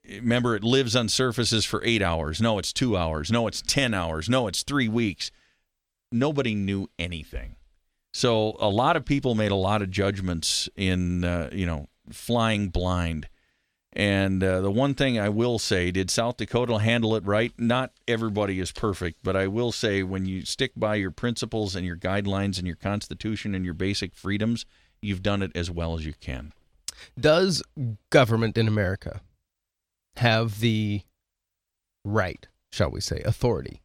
remember it lives on surfaces for eight hours no it's two hours no it's ten hours no it's three weeks nobody knew anything so a lot of people made a lot of judgments in uh, you know flying blind and uh, the one thing I will say, did South Dakota handle it right? Not everybody is perfect, but I will say when you stick by your principles and your guidelines and your constitution and your basic freedoms, you've done it as well as you can. Does government in America have the right, shall we say, authority,